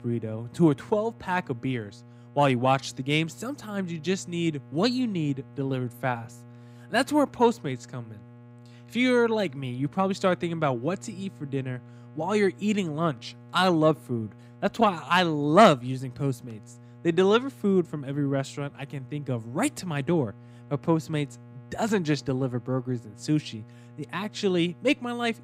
to a 12 pack of beers while you watch the game, sometimes you just need what you need delivered fast. And that's where Postmates come in. If you're like me, you probably start thinking about what to eat for dinner while you're eating lunch. I love food. That's why I love using Postmates. They deliver food from every restaurant I can think of right to my door but postmates doesn't just deliver burgers and sushi they actually make my life